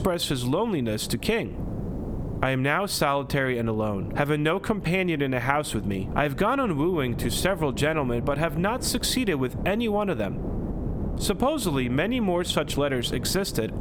his loneliness to King. I am now solitary and alone, having no companion in the house with me. I have gone on wooing to several gentlemen but have not succeeded with any one of them. Supposedly, many more such letters existed